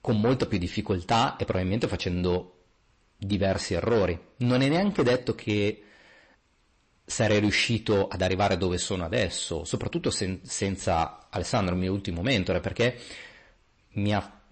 con molta più difficoltà e probabilmente facendo diversi errori. Non è neanche detto che sarei riuscito ad arrivare dove sono adesso, soprattutto sen- senza Alessandro, il mio ultimo mentore, perché mi ha,